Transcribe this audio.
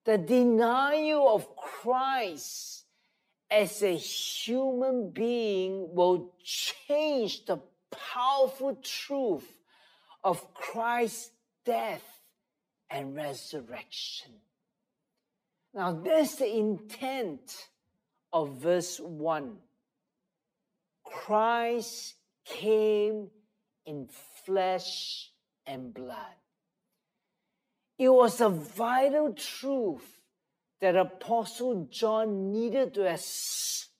The denial of Christ as a human being will change the powerful truth of Christ's death and resurrection. Now, that's the intent of verse 1. Christ came in flesh and blood. It was a vital truth that Apostle John needed to